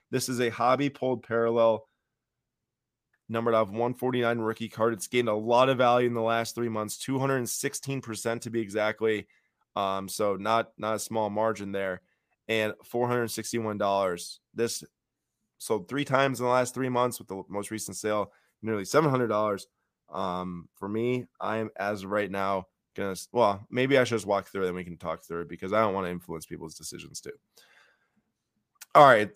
This is a hobby pulled parallel, numbered out of one forty nine rookie card. It's gained a lot of value in the last three months. Two hundred sixteen percent to be exactly. Um. So not not a small margin there. And 461 dollars. This sold three times in the last three months with the most recent sale nearly 700. Um, for me, I am as of right now gonna. Well, maybe I should just walk through it and we can talk through it because I don't want to influence people's decisions too. All right,